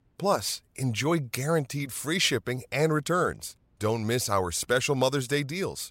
Plus, enjoy guaranteed free shipping and returns. Don't miss our special Mother's Day deals.